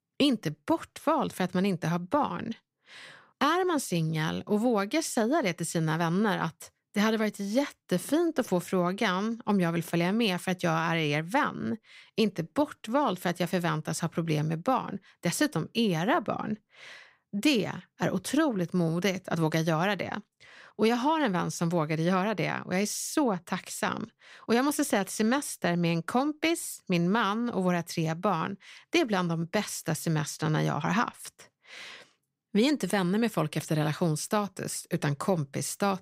Inte bortvald för att man inte har barn. Är man singel och vågar säga det till sina vänner att det hade varit jättefint att få frågan om jag vill följa med för att jag är er vän. Inte bortvald för att jag förväntas ha problem med barn. Dessutom era barn. Det är otroligt modigt att våga göra det. Och Jag har en vän som vågade göra det och jag är så tacksam. Och Jag måste säga att semester med en kompis, min man och våra tre barn, det är bland de bästa semestrarna jag har haft. Vi är inte vänner med folk efter relationsstatus, utan